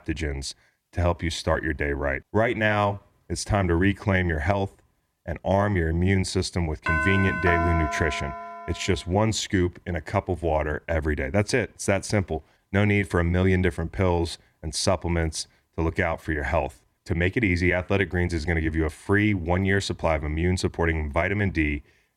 to help you start your day right. Right now, it's time to reclaim your health and arm your immune system with convenient daily nutrition it's just one scoop in a cup of water every day that's it it's that simple no need for a million different pills and supplements to look out for your health to make it easy athletic greens is going to give you a free one year supply of immune supporting vitamin d